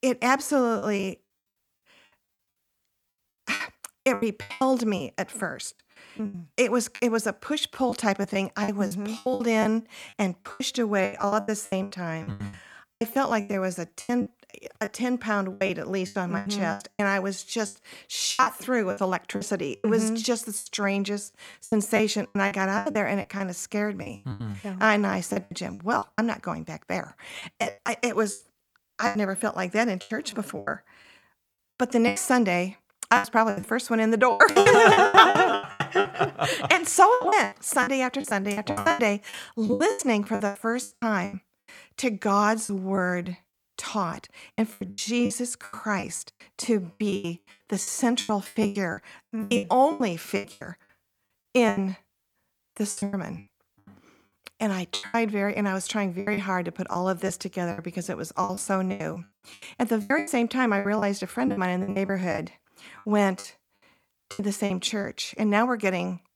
it absolutely it repelled me at first. Mm. It was it was a push pull type of thing. I was mm-hmm. pulled in and pushed away all at the same time. Mm. I felt like there was a ten a ten pound weight at least on my mm-hmm. chest, and I was just shot through with electricity. It mm-hmm. was just the strangest sensation. And I got out of there, and it kind of scared me. Mm. Yeah. And I said to Jim, "Well, I'm not going back there." It, I, it was I've never felt like that in church before, but the next Sunday. I was probably the first one in the door. and so it went, Sunday after Sunday after wow. Sunday, listening for the first time to God's word taught and for Jesus Christ to be the central figure, mm-hmm. the only figure in the sermon. And I tried very and I was trying very hard to put all of this together because it was all so new. At the very same time I realized a friend of mine in the neighborhood Went to the same church. And now we're getting